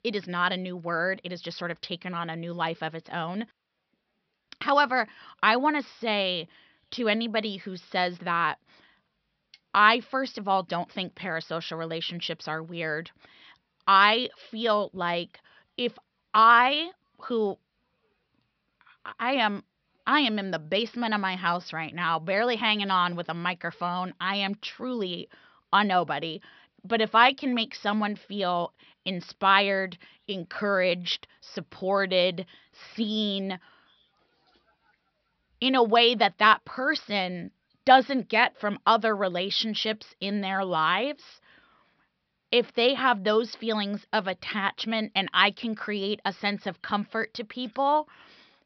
It is not a new word, it has just sort of taken on a new life of its own. However, I want to say to anybody who says that i first of all don't think parasocial relationships are weird i feel like if i who i am i am in the basement of my house right now barely hanging on with a microphone i am truly a nobody but if i can make someone feel inspired encouraged supported seen in a way that that person doesn't get from other relationships in their lives. If they have those feelings of attachment and I can create a sense of comfort to people,